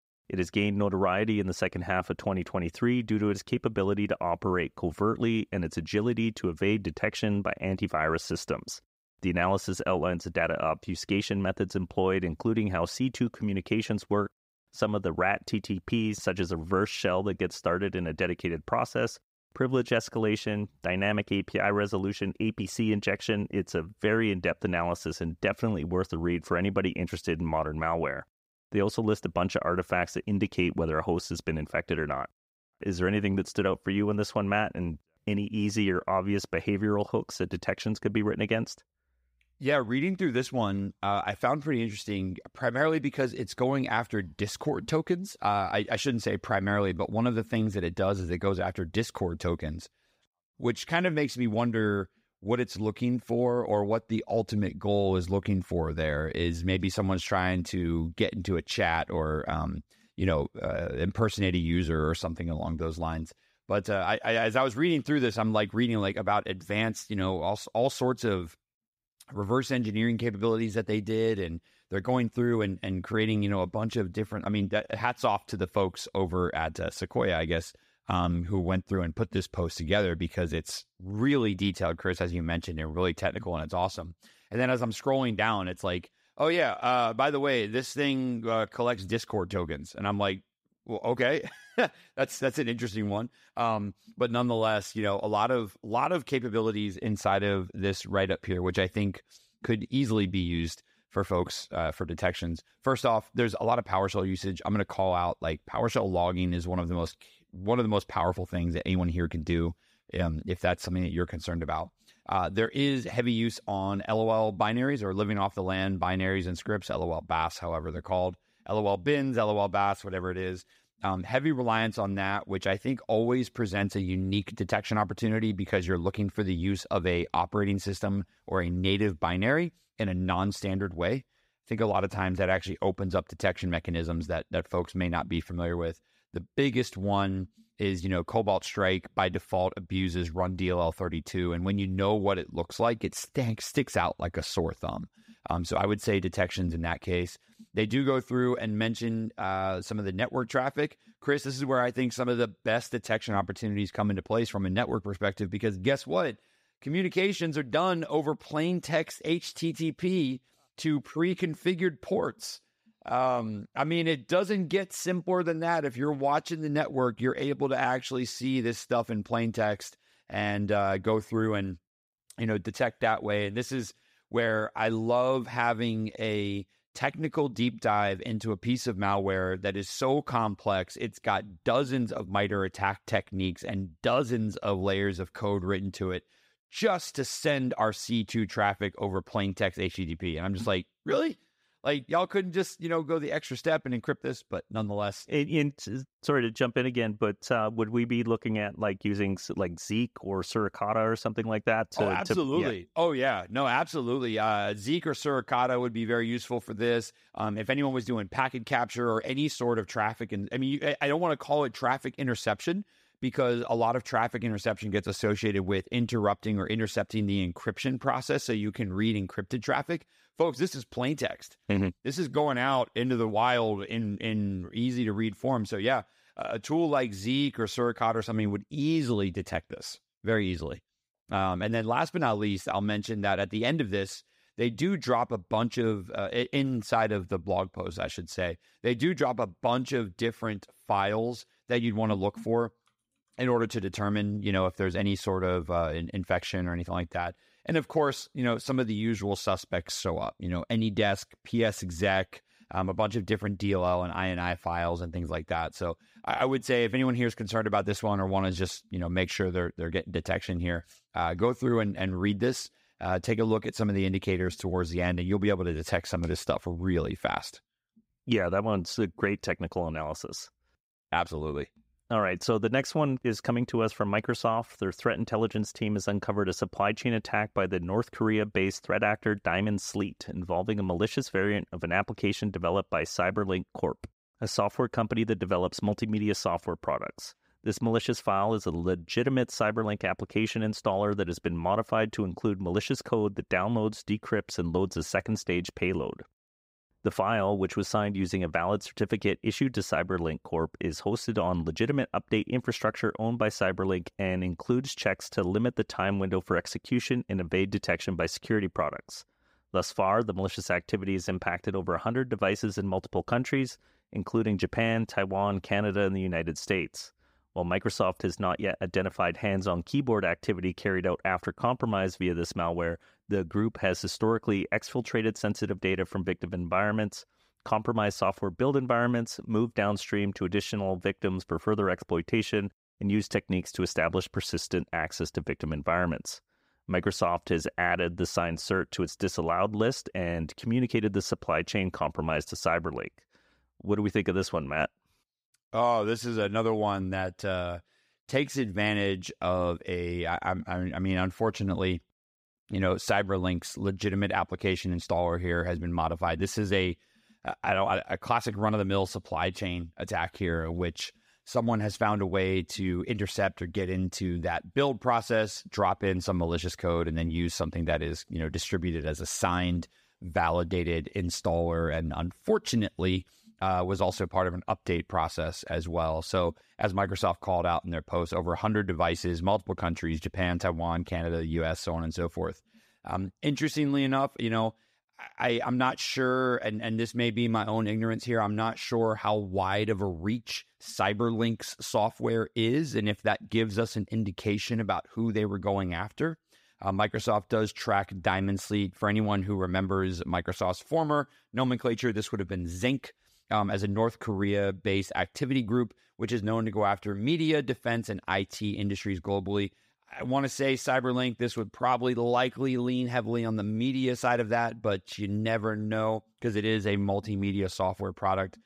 It has gained notoriety in the second half of 2023 due to its capability to operate covertly and its agility to evade detection by antivirus systems. The analysis outlines the data obfuscation methods employed, including how C2 communications work, some of the RAT TTPs, such as a reverse shell that gets started in a dedicated process, privilege escalation, dynamic API resolution, APC injection. It's a very in depth analysis and definitely worth a read for anybody interested in modern malware they also list a bunch of artifacts that indicate whether a host has been infected or not is there anything that stood out for you in this one matt and any easy or obvious behavioral hooks that detections could be written against yeah reading through this one uh, i found pretty interesting primarily because it's going after discord tokens uh, I, I shouldn't say primarily but one of the things that it does is it goes after discord tokens which kind of makes me wonder what it's looking for or what the ultimate goal is looking for there is maybe someone's trying to get into a chat or um, you know uh, impersonate a user or something along those lines but uh, I, I as i was reading through this i'm like reading like about advanced you know all all sorts of reverse engineering capabilities that they did and they're going through and and creating you know a bunch of different i mean that, hats off to the folks over at uh, sequoia i guess um who went through and put this post together because it's really detailed chris as you mentioned and really technical and it's awesome and then as i'm scrolling down it's like oh yeah uh by the way this thing uh, collects discord tokens and i'm like well okay that's that's an interesting one um but nonetheless you know a lot of a lot of capabilities inside of this write up here which i think could easily be used for folks uh, for detections first off there's a lot of powershell usage i'm going to call out like powershell logging is one of the most one of the most powerful things that anyone here can do um, if that's something that you're concerned about uh, there is heavy use on lol binaries or living off the land binaries and scripts lol bass however they're called lol bins lol bass whatever it is um, heavy reliance on that which i think always presents a unique detection opportunity because you're looking for the use of a operating system or a native binary in a non-standard way, I think a lot of times that actually opens up detection mechanisms that that folks may not be familiar with. The biggest one is, you know, Cobalt Strike by default abuses run DLL 32 and when you know what it looks like, it st- sticks out like a sore thumb. Um, so I would say detections in that case they do go through and mention uh, some of the network traffic, Chris. This is where I think some of the best detection opportunities come into place from a network perspective because guess what? Communications are done over plain text HTTP to pre-configured ports. Um, I mean, it doesn't get simpler than that. If you're watching the network, you're able to actually see this stuff in plain text and uh, go through and you know detect that way. And this is where I love having a technical deep dive into a piece of malware that is so complex; it's got dozens of MITRE attack techniques and dozens of layers of code written to it. Just to send our C two traffic over plain text HTTP, and I'm just like, really, like y'all couldn't just you know go the extra step and encrypt this? But nonetheless, and, and, sorry to jump in again, but uh, would we be looking at like using like Zeek or Suricata or something like that? To, oh, absolutely. To, yeah. Oh yeah, no, absolutely. Uh, Zeek or Suricata would be very useful for this. Um, if anyone was doing packet capture or any sort of traffic, and I mean, you, I don't want to call it traffic interception. Because a lot of traffic interception gets associated with interrupting or intercepting the encryption process so you can read encrypted traffic. Folks, this is plain text. Mm-hmm. This is going out into the wild in, in easy to read form. So, yeah, a tool like Zeek or Suricata or something would easily detect this very easily. Um, and then, last but not least, I'll mention that at the end of this, they do drop a bunch of, uh, inside of the blog post, I should say, they do drop a bunch of different files that you'd wanna look for in order to determine you know if there's any sort of uh, an infection or anything like that and of course you know some of the usual suspects show up you know any desk ps exec um, a bunch of different dll and ini files and things like that so i would say if anyone here is concerned about this one or want to just you know make sure they're they're getting detection here uh, go through and, and read this uh, take a look at some of the indicators towards the end and you'll be able to detect some of this stuff really fast yeah that one's a great technical analysis absolutely all right, so the next one is coming to us from Microsoft. Their threat intelligence team has uncovered a supply chain attack by the North Korea based threat actor Diamond Sleet involving a malicious variant of an application developed by CyberLink Corp., a software company that develops multimedia software products. This malicious file is a legitimate CyberLink application installer that has been modified to include malicious code that downloads, decrypts, and loads a second stage payload. The file, which was signed using a valid certificate issued to CyberLink Corp., is hosted on legitimate update infrastructure owned by CyberLink and includes checks to limit the time window for execution and evade detection by security products. Thus far, the malicious activity has impacted over 100 devices in multiple countries, including Japan, Taiwan, Canada, and the United States. While Microsoft has not yet identified hands on keyboard activity carried out after compromise via this malware, the group has historically exfiltrated sensitive data from victim environments, compromised software build environments, moved downstream to additional victims for further exploitation, and used techniques to establish persistent access to victim environments. Microsoft has added the signed cert to its disallowed list and communicated the supply chain compromise to CyberLink. What do we think of this one, Matt? Oh, this is another one that uh, takes advantage of a. I, I, I mean, unfortunately, you know, CyberLink's legitimate application installer here has been modified. This is a, I don't, a classic run-of-the-mill supply chain attack here, which someone has found a way to intercept or get into that build process, drop in some malicious code, and then use something that is you know distributed as a signed, validated installer, and unfortunately. Uh, was also part of an update process as well. So, as Microsoft called out in their post, over 100 devices, multiple countries, Japan, Taiwan, Canada, US, so on and so forth. Um, interestingly enough, you know, I, I'm not sure, and, and this may be my own ignorance here, I'm not sure how wide of a reach CyberLink's software is and if that gives us an indication about who they were going after. Uh, Microsoft does track DiamondSleek. For anyone who remembers Microsoft's former nomenclature, this would have been Zinc. Um, as a north korea-based activity group which is known to go after media defense and it industries globally i want to say cyberlink this would probably likely lean heavily on the media side of that but you never know because it is a multimedia software product